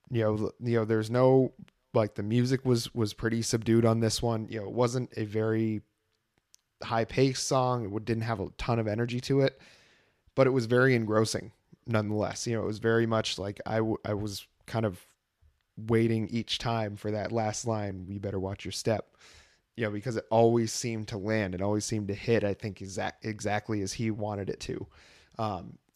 You know, you know, there's no like the music was was pretty subdued on this one you know it wasn't a very high paced song it didn't have a ton of energy to it but it was very engrossing nonetheless you know it was very much like i w- i was kind of waiting each time for that last line you better watch your step you know because it always seemed to land it always seemed to hit i think exactly exactly as he wanted it to um